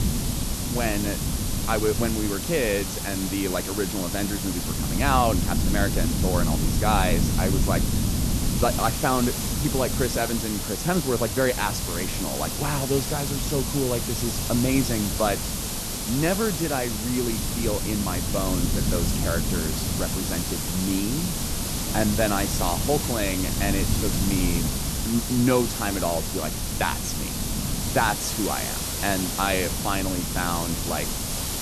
when I w- when we were kids, and the like original Avengers movies were coming out, and Captain America and Thor and all these guys, I was like, th- I found people like Chris Evans and Chris Hemsworth like very aspirational. Like, wow, those guys are so cool. Like, this is amazing. But never did I really feel in my bones that those characters represented me. And then I saw Hulkling and it took me n- no time at all to be like, that's me. That's who I am. And I finally found like